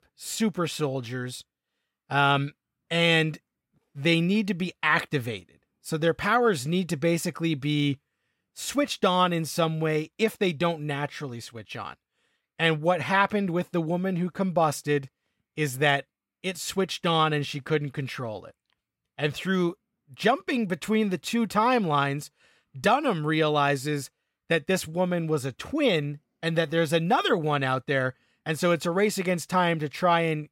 super soldiers. Um, and they need to be activated. So their powers need to basically be switched on in some way if they don't naturally switch on. And what happened with the woman who combusted is that it switched on and she couldn't control it. And through jumping between the two timelines, Dunham realizes that this woman was a twin and that there's another one out there. And so it's a race against time to try and